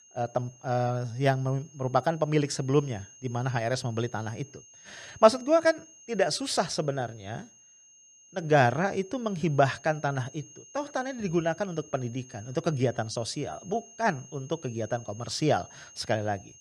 Tem, uh, yang merupakan pemilik sebelumnya di mana HRS membeli tanah itu. Maksud gue kan tidak susah sebenarnya negara itu menghibahkan tanah itu. Toh, tanah ini digunakan untuk pendidikan, untuk kegiatan sosial, bukan untuk kegiatan komersial sekali lagi.